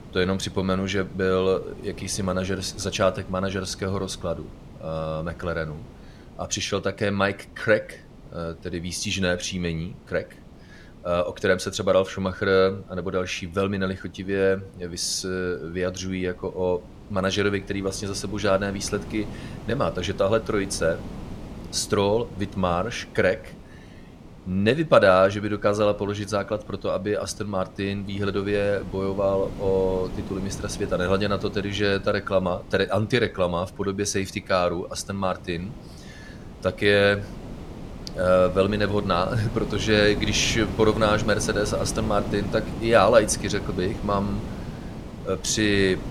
to jenom připomenu, že byl jakýsi začátek manažerského rozkladu McLarenu a přišel také Mike Crack, tedy výstížné příjmení Crack, o kterém se třeba Ralf Schumacher anebo další velmi nelichotivě vyjadřují jako o manažerovi, který vlastně za sebou žádné výsledky nemá. Takže tahle trojice, Stroll, Wittmarsch, Crack, nevypadá, že by dokázala položit základ pro to, aby Aston Martin výhledově bojoval o titul mistra světa. Nehledě na to tedy, že ta reklama, tedy antireklama v podobě safety caru Aston Martin, tak je velmi nevhodná, protože když porovnáš Mercedes a Aston Martin, tak i já laicky řekl bych, mám při